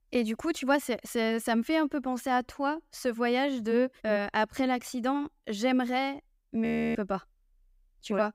Et du coup, tu vois, c'est, c'est, ça me fait un peu penser à toi, ce voyage de euh, après l'accident. J'aimerais, mais peux pas. Tu ouais.